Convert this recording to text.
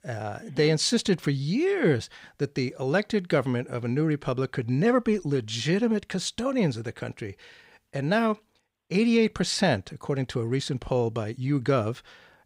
they insisted for years that the elected government of a new republic could never be legitimate custodians of the country. And now, eighty-eight percent, according to a recent poll by YouGov,